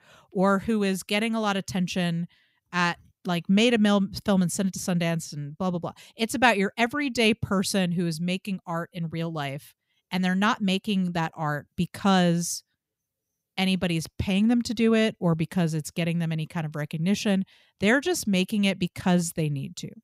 or who is getting a lot of attention at like made a film and sent it to Sundance and blah, blah, blah. It's about your everyday person who is making art in real life and they're not making that art because anybody's paying them to do it or because it's getting them any kind of recognition they're just making it because they need to